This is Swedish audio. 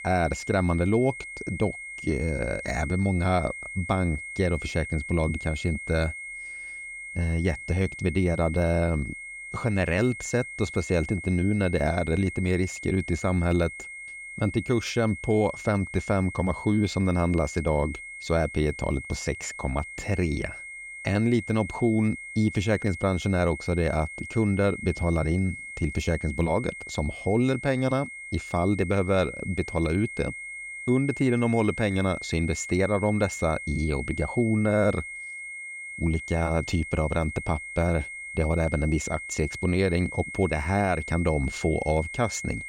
är skrämmande lågt, dock är många banker och försäkringsbolag kanske inte jättehögt värderade generellt sett och speciellt inte nu när det är lite mer risker ute i samhället. Men till kursen på 55,7 som den handlas idag så är P talet på 6,3. En liten option i försäkringsbranschen är också det att kunder betalar in till försäkringsbolaget som håller pengarna ifall de behöver betala ut det. Under tiden de håller pengarna så investerar de dessa i obligationer, olika typer av räntepapper. Det har även en viss aktieexponering och på det här kan de få avkastning.